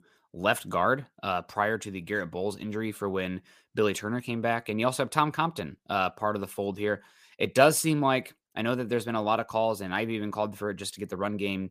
left guard uh, prior to the Garrett Bowles injury for when Billy Turner came back. And you also have Tom Compton, uh, part of the fold here. It does seem like I know that there's been a lot of calls, and I've even called for it just to get the run game